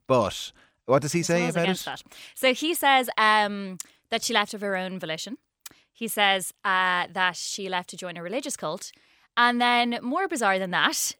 But,. What does he say he about it? That. So he says um, that she left of her own volition. He says uh, that she left to join a religious cult. And then, more bizarre than that,